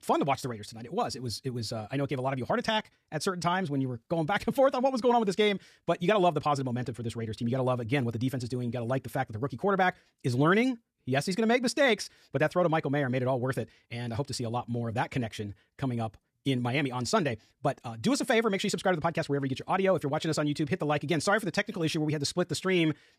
fun to watch the Raiders tonight it was it was it was uh, I know it gave a lot of you a heart attack at certain times when you were going back and forth on what was going on with this game. But you got to love the positive momentum for this Raiders team. You got to love, again, what the defense is doing. You got to like the fact that the rookie quarterback is learning. Yes, he's going to make mistakes, but that throw to Michael Mayer made it all worth it. And I hope to see a lot more of that connection coming up in Miami on Sunday. But uh, do us a favor, make sure you subscribe to the podcast wherever you get your audio. If you're watching us on YouTube, hit the like. Again, sorry for the technical issue where we had to split the stream